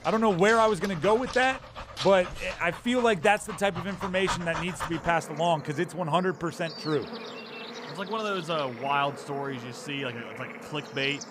i don't know where i was going to go with that but i feel like that's the type of information that needs to be passed along because it's one hundred percent true it's like one of those uh, wild stories you see like it's like clickbait